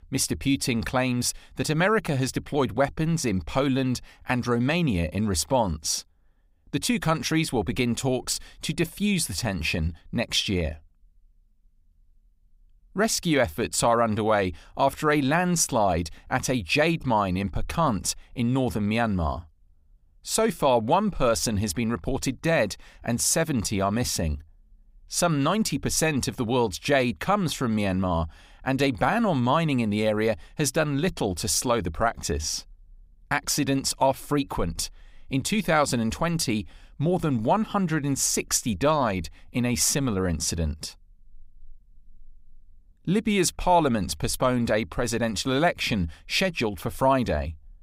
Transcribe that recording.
Mr. Putin claims that America has deployed weapons in Poland and Romania in response. The two countries will begin talks to defuse the tension next year. Rescue efforts are underway after a landslide at a jade mine in Pakant in northern Myanmar. So far, one person has been reported dead and 70 are missing. Some 90% of the world's jade comes from Myanmar, and a ban on mining in the area has done little to slow the practice. Accidents are frequent. In 2020, more than 160 died in a similar incident. Libya's parliament postponed a presidential election scheduled for Friday.